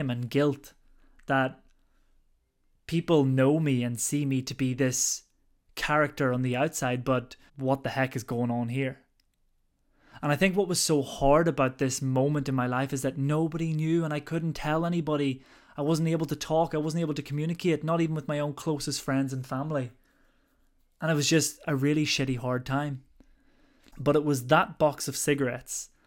and guilt that people know me and see me to be this character on the outside, but what the heck is going on here? And I think what was so hard about this moment in my life is that nobody knew and I couldn't tell anybody. I wasn't able to talk. I wasn't able to communicate, not even with my own closest friends and family. And it was just a really shitty, hard time. But it was that box of cigarettes.